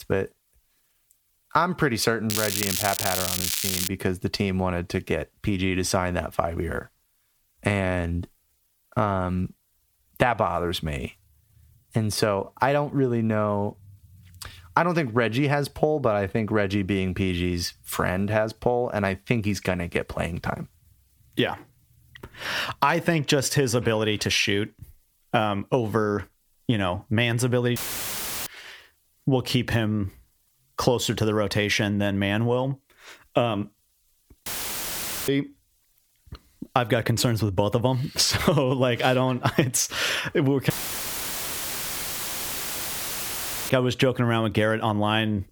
but i'm pretty certain reggie and pat patter on this team because the team wanted to get pg to sign that five year and um that bothers me and so i don't really know i don't think reggie has pull but i think reggie being pg's friend has pull and i think he's going to get playing time yeah. I think just his ability to shoot um over, you know, man's ability will keep him closer to the rotation than man will. Um, defensively, I've got concerns with both of them. So, like, I don't, it's, we're kind like, I was joking around with Garrett online